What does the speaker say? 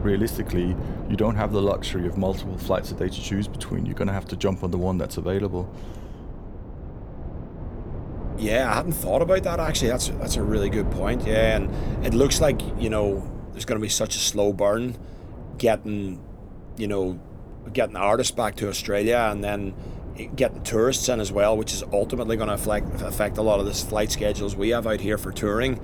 realistically you don't have the luxury of multiple flights a day to choose between. you're going to have to jump on the one that's available. Yeah, I hadn't thought about that actually. That's, that's a really good point. Yeah. And it looks like, you know, there's going to be such a slow burn getting, you know, getting artists back to Australia and then getting tourists in as well, which is ultimately going to affect, affect a lot of the flight schedules we have out here for touring.